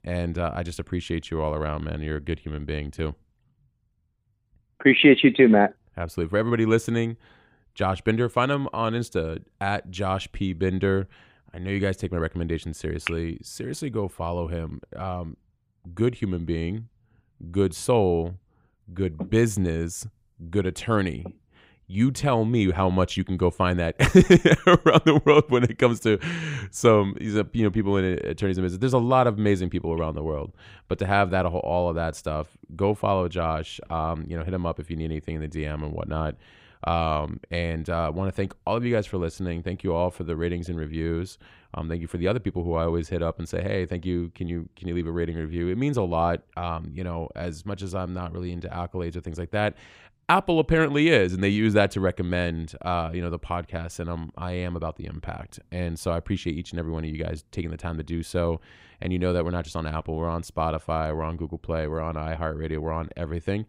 and uh, I just appreciate you all around, man. You're a good human being, too. Appreciate you, too, Matt. Absolutely. For everybody listening, Josh Bender, find him on Insta at Josh P. Bender. I know you guys take my recommendations seriously. Seriously, go follow him. Um, good human being, good soul, good business, good attorney. You tell me how much you can go find that around the world when it comes to some. he's You know, people in it, attorneys and business. There's a lot of amazing people around the world. But to have that all of that stuff, go follow Josh. Um, you know, hit him up if you need anything in the DM and whatnot. Um, and i uh, want to thank all of you guys for listening thank you all for the ratings and reviews um, thank you for the other people who i always hit up and say hey thank you can you can you leave a rating or review it means a lot um, you know as much as i'm not really into accolades or things like that apple apparently is and they use that to recommend uh, you know, the podcast and I'm, i am about the impact and so i appreciate each and every one of you guys taking the time to do so and you know that we're not just on apple we're on spotify we're on google play we're on iheartradio we're on everything